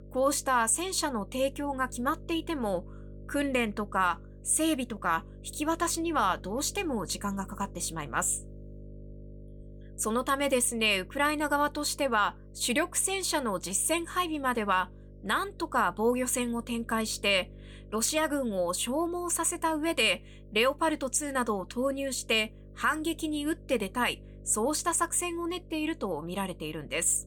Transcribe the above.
こうした戦車の提供が決まっていても、訓練とか整備とか引き渡しにはどうしても時間がかかってしまいます。そのためですね、ウクライナ側としては、主力戦車の実戦配備までは、なんとか防御戦を展開して、ロシア軍を消耗させた上で、レオパルト2などを投入して、反撃に打って出たい、そうした作戦を練っていると見られているんです